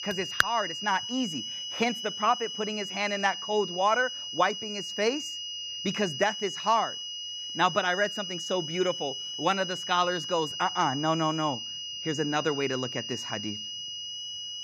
it's hard; it's not easy. Hence, the prophet putting his hand in that cold water, wiping his face, because death is hard. Now, but I read something so beautiful. One of the scholars goes, "Uh-uh, no, no, no. Here's another way to look at this hadith."